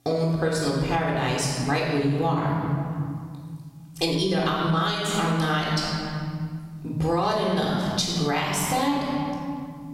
own personal paradise right where you are. And either our minds are not broad enough to grasp that